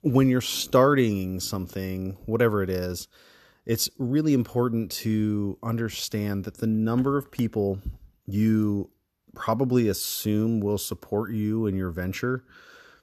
when you're starting something, whatever it is, it's really important to understand that the number of people you probably assume will support you in your venture